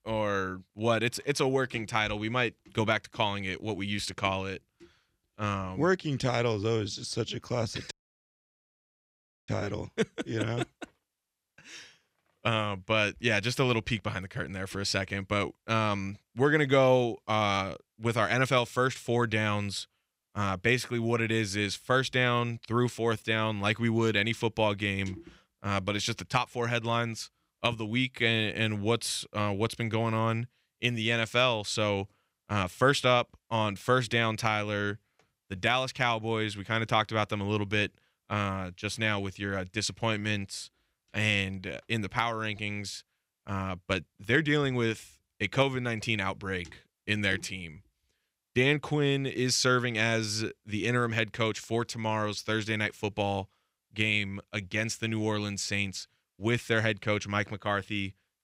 or what. It's it's a working title. We might go back to calling it what we used to call it. Um, working title though is just such a classic title, you know. Uh, but yeah, just a little peek behind the curtain there for a second. But um we're gonna go uh with our NFL first four downs. Uh, basically, what it is is first down through fourth down, like we would any football game, uh, but it's just the top four headlines of the week and, and what's uh, what's been going on in the NFL. So, uh, first up on first down, Tyler, the Dallas Cowboys. We kind of talked about them a little bit uh, just now with your uh, disappointments and uh, in the power rankings, uh, but they're dealing with a COVID nineteen outbreak in their team. Dan Quinn is serving as the interim head coach for tomorrow's Thursday night football game against the New Orleans Saints with their head coach, Mike McCarthy,